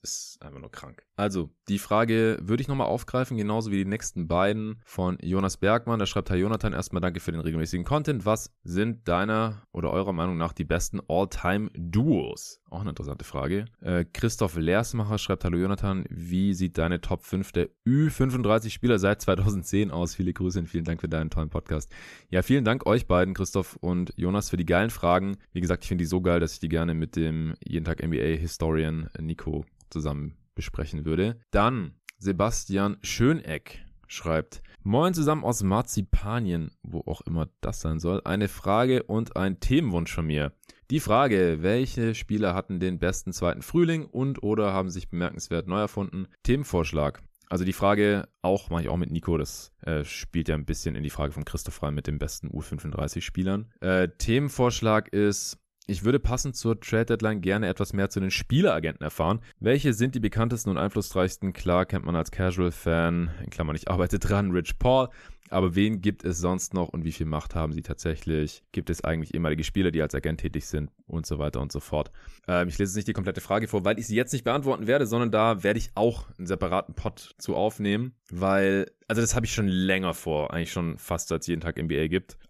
ist einfach nur krank. Also die Frage würde ich nochmal aufgreifen, genauso wie die nächsten beiden von Jonas Bergmann. Da schreibt Herr Jonathan erstmal danke für den regelmäßigen Content. Was sind deiner oder eurer Meinung nach die besten All-Time-Duos? Auch eine interessante Frage. Christoph Lersmacher schreibt: Hallo Jonathan, wie sieht deine Top 5 der Ü35 Spieler seit 2010 aus? Viele Grüße und vielen Dank für deinen tollen Podcast. Ja, vielen Dank euch beiden, Christoph und Jonas, für die geilen Fragen. Wie gesagt, ich finde die so geil, dass ich die gerne mit dem jeden Tag NBA Historian Nico zusammen besprechen würde. Dann Sebastian Schöneck schreibt: Moin zusammen aus Marzipanien, wo auch immer das sein soll, eine Frage und ein Themenwunsch von mir. Die Frage, welche Spieler hatten den besten zweiten Frühling und oder haben sich bemerkenswert neu erfunden? Themenvorschlag, also die Frage, auch mache ich auch mit Nico, das äh, spielt ja ein bisschen in die Frage von Christoph mit den besten U35-Spielern. Äh, Themenvorschlag ist, ich würde passend zur Trade-Deadline gerne etwas mehr zu den Spieleragenten erfahren. Welche sind die bekanntesten und einflussreichsten, klar kennt man als Casual-Fan, in Klammern, ich arbeite dran, Rich Paul. Aber wen gibt es sonst noch und wie viel Macht haben sie tatsächlich? Gibt es eigentlich ehemalige Spieler, die als Agent tätig sind und so weiter und so fort? Ähm, ich lese nicht die komplette Frage vor, weil ich sie jetzt nicht beantworten werde, sondern da werde ich auch einen separaten Pot zu aufnehmen, weil... Also das habe ich schon länger vor, eigentlich schon fast seit jeden Tag NBA gibt,